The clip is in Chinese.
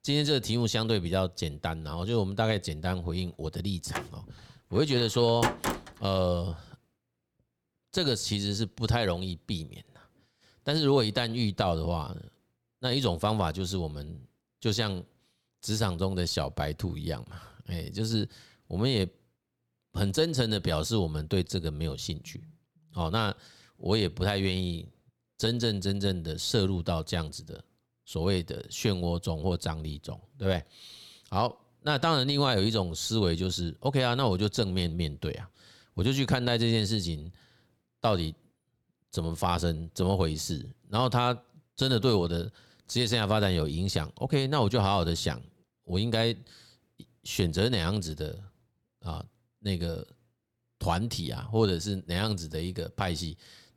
今天这个题目相对比较简单，然后就是我们大概简单回应我的立场哦。我会觉得说，呃，这个其实是不太容易避免的，但是如果一旦遇到的话，那一种方法就是我们就像职场中的小白兔一样嘛，诶，就是我们也很真诚的表示我们对这个没有兴趣，哦，那我也不太愿意真正真正的摄入到这样子的所谓的漩涡中或张力中，对不对？好，那当然另外有一种思维就是 OK 啊，那我就正面面对啊，我就去看待这件事情到底怎么发生，怎么回事，然后他。真的对我的职业生涯发展有影响？OK，那我就好好的想，我应该选择哪样子的啊那个团体啊，或者是哪样子的一个派系